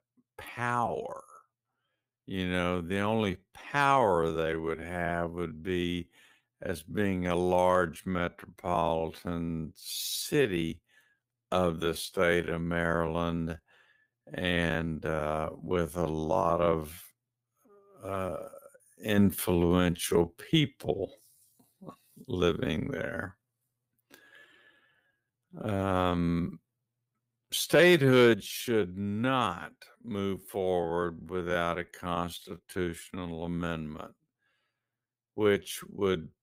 power you know the only power they would have would be as being a large metropolitan city of the state of Maryland and uh, with a lot of uh, influential people living there. Um, statehood should not move forward without a constitutional amendment, which would